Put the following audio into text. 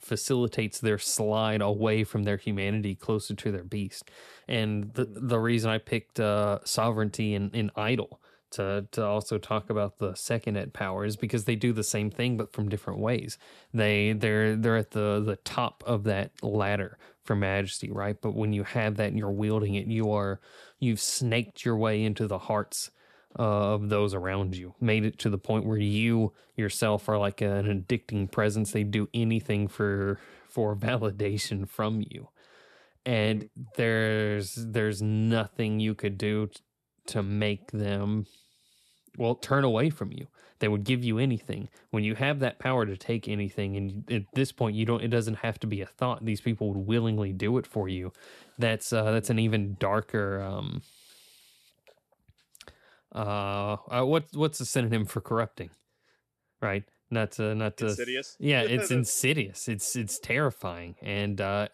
facilitates their slide away from their humanity closer to their beast. And the the reason I picked uh, sovereignty and in, in idol to, to also talk about the second at power is because they do the same thing but from different ways. They they're they're at the the top of that ladder for majesty, right? But when you have that and you're wielding it, you are you've snaked your way into the hearts of those around you made it to the point where you yourself are like an addicting presence they'd do anything for for validation from you and there's there's nothing you could do to make them well turn away from you they would give you anything when you have that power to take anything and at this point you don't it doesn't have to be a thought these people would willingly do it for you that's uh, that's an even darker um uh what, what's the synonym for corrupting? Right? Not to not to, insidious? Yeah, it it's insidious. A- it's it's terrifying. And uh,